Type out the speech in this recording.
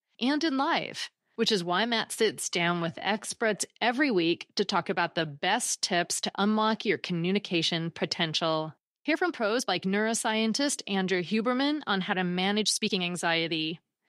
and in life, which is why Matt sits down with experts every week to talk about the best tips to unlock your communication potential. Hear from pros like neuroscientist Andrew Huberman on how to manage speaking anxiety.